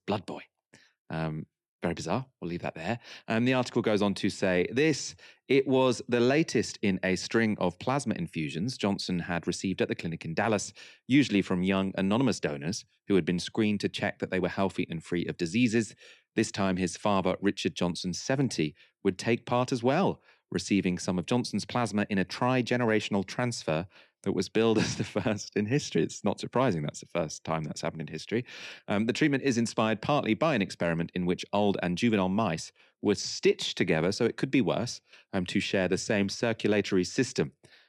blood boy. Um, very bizarre. We'll leave that there. And um, the article goes on to say this it was the latest in a string of plasma infusions Johnson had received at the clinic in Dallas, usually from young anonymous donors who had been screened to check that they were healthy and free of diseases. This time, his father, Richard Johnson, 70, would take part as well, receiving some of Johnson's plasma in a tri generational transfer. That was billed as the first in history. It's not surprising that's the first time that's happened in history. Um, the treatment is inspired partly by an experiment in which old and juvenile mice were stitched together, so it could be worse, um, to share the same circulatory system.